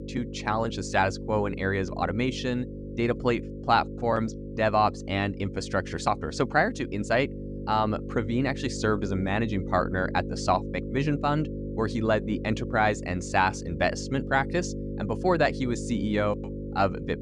to challenge the status quo in areas of automation, data plate platforms, DevOps, and infrastructure software. So, prior to Insight, um, Praveen actually served as a managing partner at the SoftBank Vision Fund. Where he led the enterprise and SaaS investment practice. And before that, he was CEO of